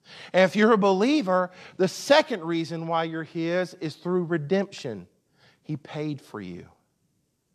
And if you're a believer, the second reason why you're His is through redemption. He paid for you,